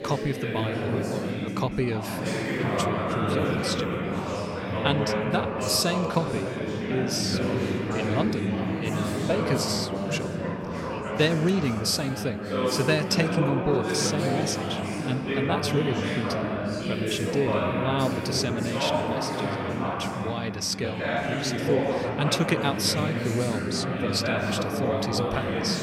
copy of the Bible or a, a copy of how to improve your posture. And that same copy is in London, in a baker's shop. They're reading the same thing. So, they're taking on board the same message. And, and that's really what the printing revolution did. It allowed the dissemination of messages on a much wider scale than previously thought and took it outside the realms of the established authorities and powers.